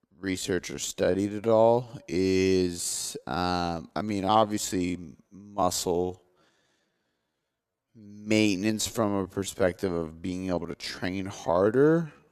researched or studied at all, is um, I mean, obviously, muscle maintenance from a perspective of being able to train harder